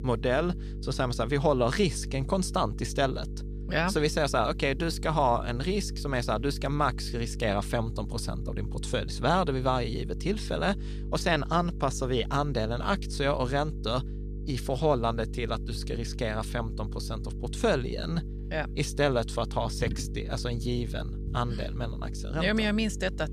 så säger man så här, vi håller risken konstant istället. Ja. Så vi säger så här, okej, okay, du ska ha en risk som är så här, du ska max riskera 15 av din portföljs värde vid varje givet tillfälle. Och sen anpassar vi andelen aktier och räntor i förhållande till att du ska riskera 15 av portföljen ja. istället för att ha 60, alltså en given andel mellan aktier och räntor. Ja, men jag minns detta